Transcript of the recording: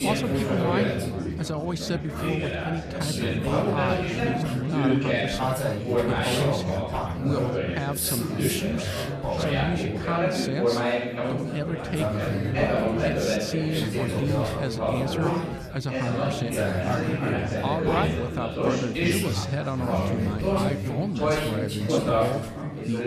Also keep in mind, as I always said before, with any type of AI, it is not a hundred percent. It always will have some issues. So use your common sense. Don't ever take what it seems or deems as an answer as hundred percent accurate. All right, without further ado, let's head on over to my iPhone. That's where I've installed the